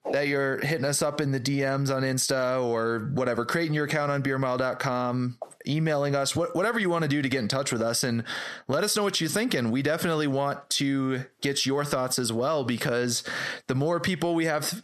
that you're hitting us up in the DMs on Insta or whatever, creating your account on beermile.com, emailing us, wh- whatever you want to do to get in touch with us and let us know what you're thinking. We definitely want to get your thoughts as well because the more people we have